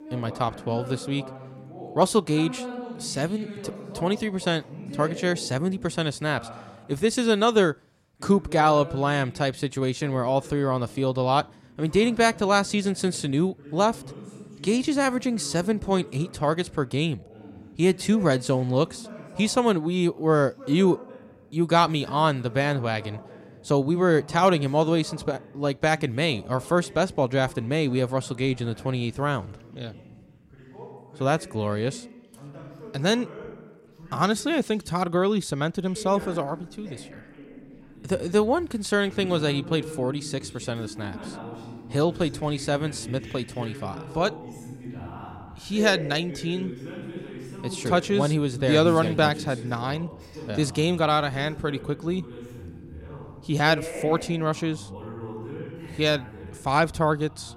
in my top 12 this week. Russell Gage, 7, t- 23% target share, 70% of snaps. If this is another Coop Gallup Lamb type situation where all three are on the field a lot, I mean, dating back to last season since Sanu left, Gage is averaging 7.8 targets per game. He had two red zone looks. He's someone we were, you, you got me on the bandwagon, so we were touting him all the way since back, like back in May. Our first best ball draft in May, we have Russell Gage in the twenty eighth round. Yeah. So that's glorious. And then, honestly, I think Todd Gurley cemented himself as a RB two this year. the The one concerning thing was that he played forty six percent of the snaps. Hill played twenty seven. Smith played twenty five. But he had nineteen. It's true. Touches when he was there. The other running backs touches. had nine. Yeah. this game got out of hand pretty quickly he had 14 rushes he had five targets